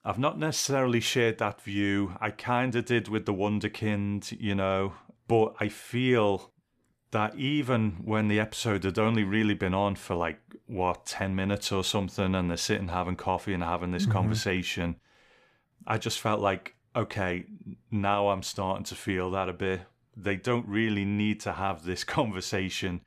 I've not necessarily shared that view. I kind of did with the Wonderkind, you know, but I feel. That even when the episode had only really been on for like what ten minutes or something, and they're sitting having coffee and having this mm-hmm. conversation, I just felt like, okay, now I'm starting to feel that a bit. They don't really need to have this conversation.